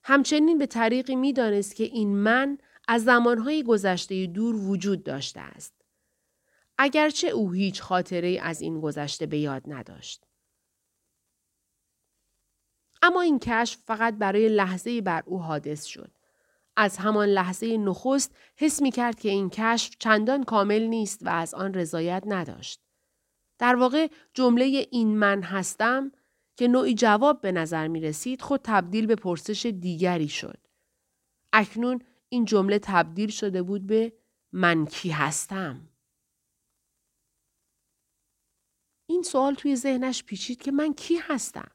همچنین به طریقی می دانست که این من از زمانهای گذشته دور وجود داشته است. اگرچه او هیچ خاطره از این گذشته به یاد نداشت. اما این کشف فقط برای لحظه بر او حادث شد. از همان لحظه نخست حس می کرد که این کشف چندان کامل نیست و از آن رضایت نداشت. در واقع جمله این من هستم که نوعی جواب به نظر می رسید خود تبدیل به پرسش دیگری شد. اکنون این جمله تبدیل شده بود به من کی هستم؟ این سوال توی ذهنش پیچید که من کی هستم؟